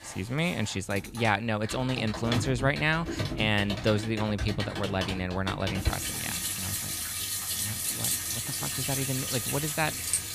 me?" And she's like, "Yeah, no, it's only influencers right now, and those are the only people that we're letting in. We're not letting press in yet." And I was like. What what what the fuck does that even mean? Like what is that